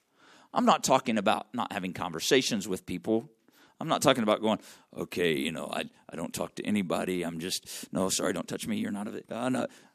I'm not talking about not having conversations with people, I'm not talking about going, Okay, you know, I, I don't talk to anybody, I'm just, No, sorry, don't touch me, you're not uh, of no. it.